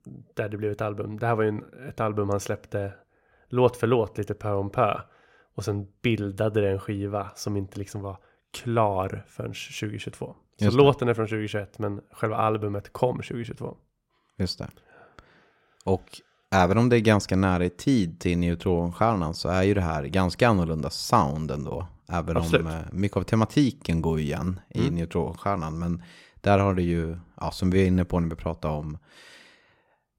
Där det blev ett album. Det här var ju ett album han släppte låt för låt, lite pö om pö. Och sen bildade det en skiva som inte liksom var klar förrän 2022. Så låten är från 2021, men själva albumet kom 2022. Just det. Och även om det är ganska nära i tid till neutronstjärnan så är ju det här ganska annorlunda sound ändå. Även Absolut. om eh, mycket av tematiken går igen i mm. Neutro-stjärnan, Men där har det ju, ja, som vi är inne på när vi pratar om